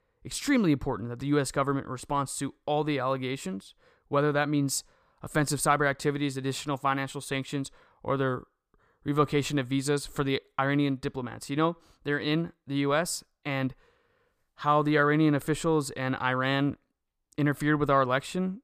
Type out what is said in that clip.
extremely important that the U.S. government responds to all the allegations. Whether that means offensive cyber activities, additional financial sanctions, or the revocation of visas for the Iranian diplomats, you know they're in the U.S. and how the Iranian officials and Iran interfered with our election